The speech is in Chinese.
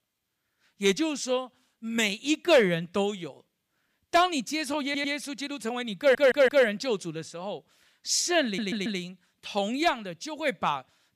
，也就是说，每一个人都有。当你接受耶稣基督成为你个人救主的时候，圣灵同样的就会把